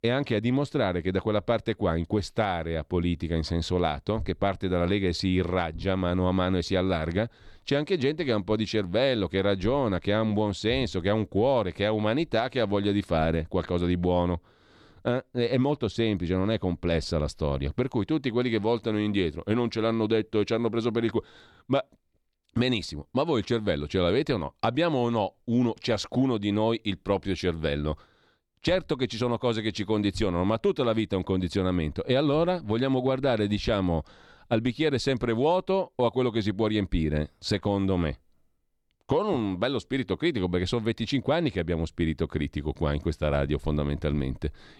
E anche a dimostrare che da quella parte qua, in quest'area politica, in senso lato, che parte dalla Lega e si irraggia mano a mano e si allarga, c'è anche gente che ha un po' di cervello, che ragiona, che ha un buon senso, che ha un cuore, che ha umanità, che ha voglia di fare qualcosa di buono. Eh? È molto semplice, non è complessa la storia. Per cui tutti quelli che voltano indietro e non ce l'hanno detto e ci hanno preso per il cuore, ma benissimo, ma voi il cervello ce l'avete o no? Abbiamo o no uno, ciascuno di noi, il proprio cervello? certo che ci sono cose che ci condizionano ma tutta la vita è un condizionamento e allora vogliamo guardare diciamo al bicchiere sempre vuoto o a quello che si può riempire secondo me con un bello spirito critico perché sono 25 anni che abbiamo spirito critico qua in questa radio fondamentalmente